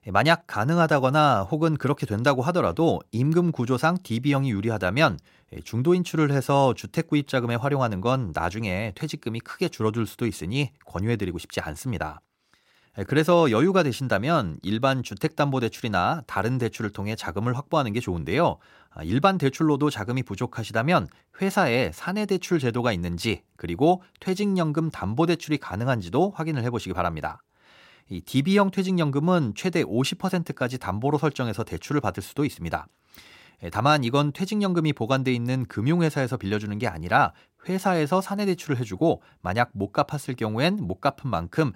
만약 가능하다거나 혹은 그렇게 된다고 하더라도 임금 구조상 DB형이 유리하다면 중도인출을 해서 주택구입 자금에 활용하는 건 나중에 퇴직금이 크게 줄어들 수도 있으니 권유해드리고 싶지 않습니다. 그래서 여유가 되신다면 일반 주택담보대출이나 다른 대출을 통해 자금을 확보하는 게 좋은데요. 일반 대출로도 자금이 부족하시다면 회사에 사내대출 제도가 있는지 그리고 퇴직연금 담보대출이 가능한지도 확인을 해 보시기 바랍니다. DB형 퇴직연금은 최대 50%까지 담보로 설정해서 대출을 받을 수도 있습니다. 다만 이건 퇴직연금이 보관돼 있는 금융회사에서 빌려주는 게 아니라 회사에서 사내대출을 해주고 만약 못 갚았을 경우엔 못 갚은 만큼